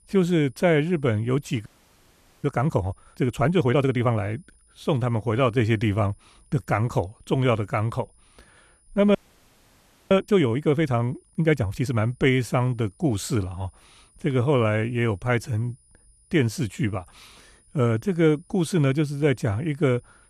就是在日本有几个港口哦，这个船就回到这个地方来送他们回到这些地方的港口，重要的港口。那么就有一个非常应该讲，其实蛮悲伤的故事了哈。这个后来也有拍成电视剧吧。呃，这个故事呢，就是在讲一个